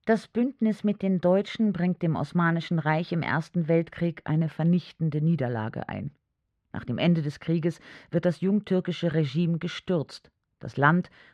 Das Bündnis mit den Deutschen bringt dem Osmanischen Reich im Ersten Weltkrieg eine vernichtende Niederlage ein. Nach dem Ende des Krieges wird das jungtürkische Regime gestürzt. Das Land